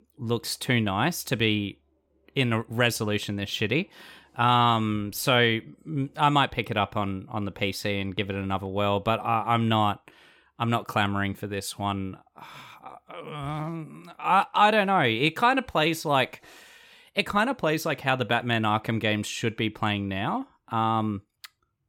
looks too nice to be in a resolution this shitty. Um, so I might pick it up on on the PC and give it another whirl, but I, I'm not. I'm not clamoring for this one. I I don't know. It kind of plays like, it kind of plays like how the Batman Arkham games should be playing now. Um,